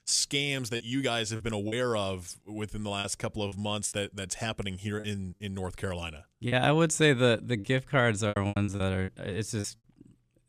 scams that you guys have been aware of within the last couple of months that, that's happening here in, in north carolina yeah i would say the, the gift cards are ones that are it's